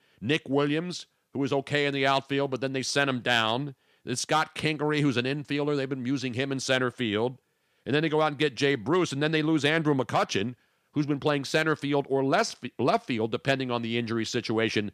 Nick Williams, who was okay in the outfield, but then they sent him down. Then Scott Kingery, who's an infielder, they've been using him in center field. And then they go out and get Jay Bruce, and then they lose Andrew McCutcheon, who's been playing center field or left field, depending on the injury situation